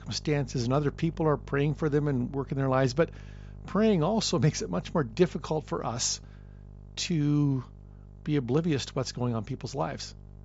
and other people are praying for them and working their lives. But praying also makes it much more difficult for us. To be oblivious to what's going on in people's lives,